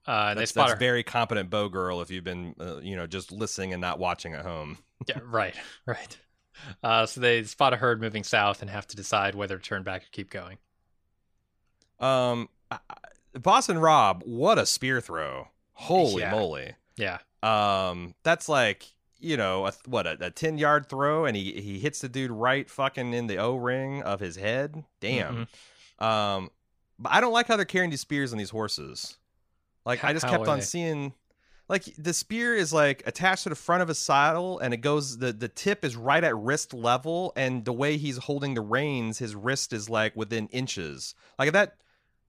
Uh, and that's, they spot that's a- Very competent bow girl. If you've been, uh, you know, just listening and not watching at home. yeah. Right. Right. Uh, so they spot a herd moving south and have to decide whether to turn back or keep going. Um, I, Boston Rob, what a spear throw! holy yeah. moly yeah um that's like you know a, what a, a 10 yard throw and he, he hits the dude right fucking in the o-ring of his head damn mm-hmm. um but i don't like how they're carrying these spears on these horses like how- i just kept on they? seeing like the spear is like attached to the front of a saddle and it goes the, the tip is right at wrist level and the way he's holding the reins his wrist is like within inches like if that